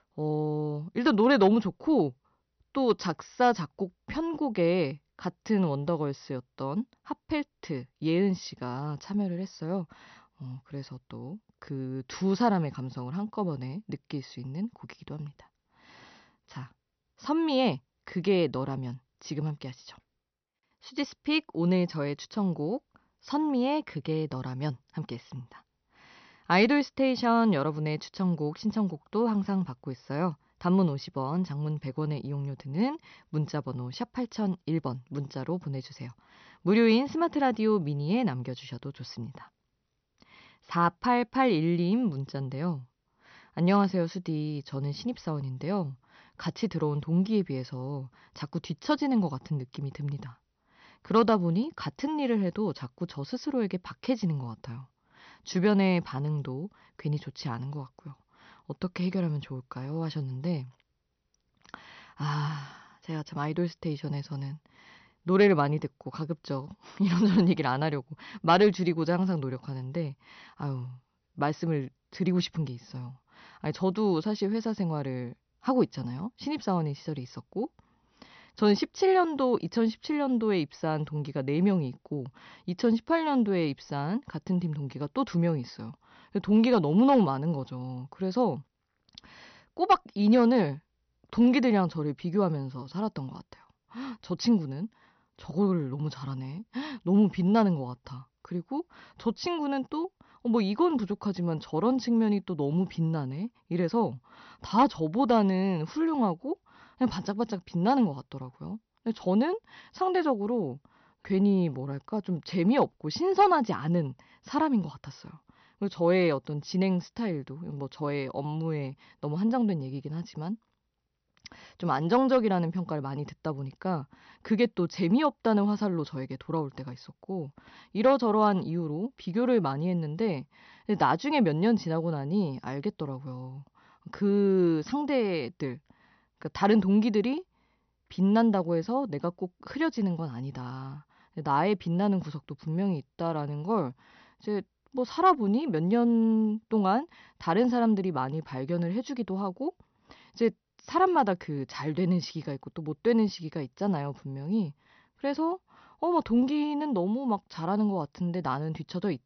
어 일단 노래 너무 좋고 또 작사 작곡 편곡에 같은 원더걸스였던 핫펠트 예은 씨가 참여를 했어요. 그래서 또그두 사람의 감성을 한꺼번에 느낄 수 있는 곡이기도 합니다. 자 선미의 그게 너라면 지금 함께 하시죠. 수지 스픽 오늘 저의 추천곡 선미의 그게 너라면 함께 했습니다. 아이돌 스테이션 여러분의 추천곡 신청곡도 항상 받고 있어요. 단문 50원, 장문 100원의 이용료 드는 문자번호 샵 8001번 문자로 보내주세요. 무료인 스마트라디오 미니에 남겨주셔도 좋습니다. 48812인 문자인데요. 안녕하세요, 수디. 저는 신입사원인데요. 같이 들어온 동기에 비해서 자꾸 뒤처지는 것 같은 느낌이 듭니다. 그러다 보니 같은 일을 해도 자꾸 저 스스로에게 박해지는 것 같아요. 주변의 반응도 괜히 좋지 않은 것 같고요. 어떻게 해결하면 좋을까요 하셨는데 아~ 제가 참 아이돌 스테이션에서는 노래를 많이 듣고 가급적 이런저런 얘기를 안 하려고 말을 줄이고자 항상 노력하는데 아유 말씀을 드리고 싶은 게 있어요 아니 저도 사실 회사 생활을 하고 있잖아요 신입사원의 시절이 있었고 저는 (17년도) (2017년도에) 입사한 동기가 (4명이) 있고 (2018년도에) 입사한 같은 팀 동기가 또 (2명이) 있어요. 동기가 너무너무 많은 거죠. 그래서 꼬박 2년을 동기들이랑 저를 비교하면서 살았던 것 같아요. 저 친구는 저걸 너무 잘하네. 너무 빛나는 것 같아. 그리고 저 친구는 또뭐 이건 부족하지만 저런 측면이 또 너무 빛나네. 이래서 다 저보다는 훌륭하고 그냥 반짝반짝 빛나는 것 같더라고요. 저는 상대적으로 괜히 뭐랄까 좀 재미없고 신선하지 않은 사람인 것 같았어요. 저의 어떤 진행 스타일도, 뭐 저의 업무에 너무 한정된 얘기긴 하지만, 좀 안정적이라는 평가를 많이 듣다 보니까, 그게 또 재미없다는 화살로 저에게 돌아올 때가 있었고, 이러저러한 이유로 비교를 많이 했는데, 나중에 몇년 지나고 나니 알겠더라고요. 그 상대들, 다른 동기들이 빛난다고 해서 내가 꼭 흐려지는 건 아니다. 나의 빛나는 구석도 분명히 있다라는 걸, 이제 뭐, 살아보니 몇년 동안 다른 사람들이 많이 발견을 해주기도 하고, 이제, 사람마다 그잘 되는 시기가 있고 또못 되는 시기가 있잖아요, 분명히. 그래서, 어, 뭐, 동기는 너무 막 잘하는 것 같은데 나는 뒤쳐져